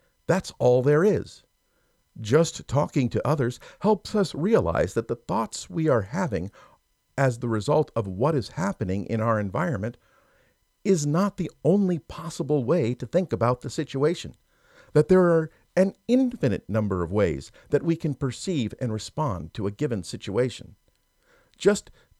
that's all there is. Just talking to others helps us realize that the thoughts we are having as the result of what is happening in our environment is not the only possible way to think about the situation, that there are an infinite number of ways that we can perceive and respond to a given situation. Just